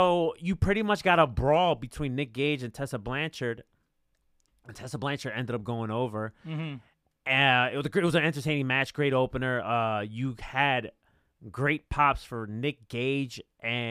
you pretty much got a brawl between Nick Gage and Tessa Blanchard. And Tessa Blanchard ended up going over. Mm-hmm. Uh, it was a great, it was an entertaining match, great opener. Uh, you had great pops for Nick Gage